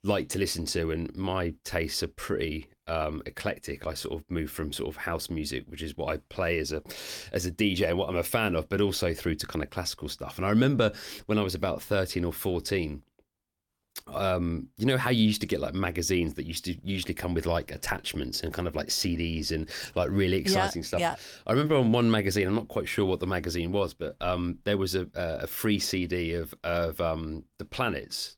like to listen to, and my tastes are pretty um, eclectic. I sort of move from sort of house music, which is what I play as a as a DJ and what I'm a fan of, but also through to kind of classical stuff. And I remember when I was about thirteen or fourteen. Um, you know how you used to get like magazines that used to usually come with like attachments and kind of like CDs and like really exciting yeah, stuff. Yeah. I remember on one magazine, I'm not quite sure what the magazine was, but um, there was a a free CD of of um, the Planets